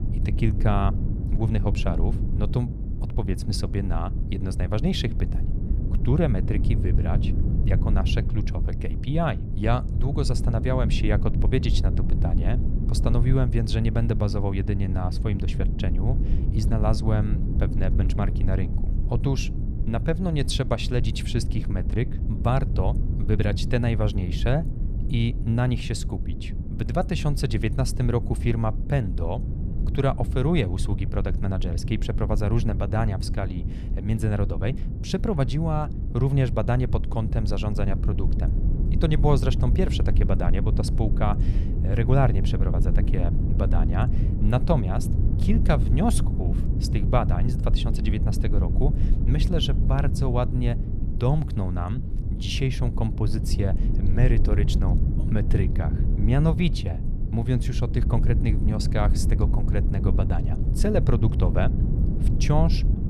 i te kilka głównych obszarów, no to odpowiedzmy sobie na jedno z najważniejszych pytań: które metryki wybrać jako nasze kluczowe KPI? Ja długo zastanawiałem się, jak odpowiedzieć na to pytanie postanowiłem więc że nie będę bazował jedynie na swoim doświadczeniu i znalazłem pewne benchmarki na rynku. Otóż na pewno nie trzeba śledzić wszystkich metryk, warto wybrać te najważniejsze i na nich się skupić. W 2019 roku firma Pendo, która oferuje usługi produkt menadżerskie i przeprowadza różne badania w skali międzynarodowej, przeprowadziła również badanie pod kątem zarządzania produktem. I to nie było zresztą pierwsze takie badanie, bo ta spółka regularnie przeprowadza takie badania. Natomiast kilka wniosków z tych badań z 2019 roku myślę, że bardzo ładnie domkną nam dzisiejszą kompozycję merytoryczną o metrykach. Mianowicie, mówiąc już o tych konkretnych wnioskach z tego konkretnego badania, cele produktowe wciąż